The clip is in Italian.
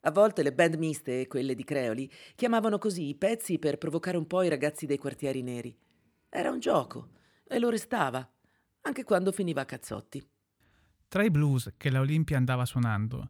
A volte le band miste, quelle di creoli, chiamavano così i pezzi per provocare un po' i ragazzi dei quartieri neri. Era un gioco e lo restava, anche quando finiva a cazzotti. Tra i blues che la Olimpia andava suonando